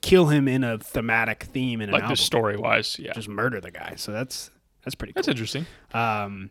kill him in a thematic theme and like the story-wise, yeah, just murder the guy. So that's that's pretty. Cool. That's interesting. Um,